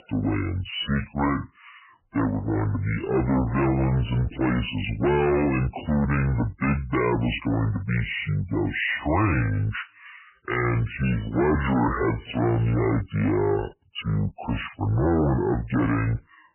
away in secret. There were going to be other villains in place as well, including the big bad was going to be Hugo Strange. And Heath Ledger had thrown the idea to Christopher Nolan of getting